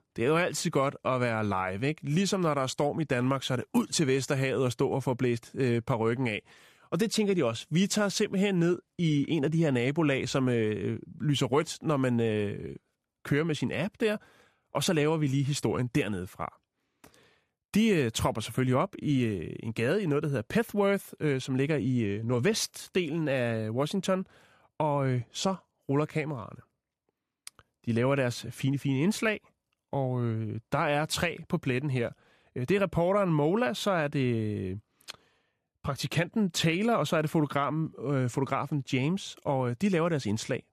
Det er jo altid godt at være live, ikke? Ligesom når der er storm i Danmark, så er det ud til Vesterhavet og stå og få blæst øh, par ryggen af. Og det tænker de også. Vi tager simpelthen ned i en af de her nabolag, som øh, lyser rødt, når man øh, kører med sin app der, og så laver vi lige historien dernede fra. De øh, tropper selvfølgelig op i øh, en gade i noget, der hedder Pathworth, øh, som ligger i øh, nordvestdelen af Washington, og øh, så ruller kameraerne. De laver deres fine, fine indslag, og øh, der er tre på pletten her. Det er reporteren Mola, så er det praktikanten Taylor, og så er det øh, fotografen James, og øh, de laver deres indslag.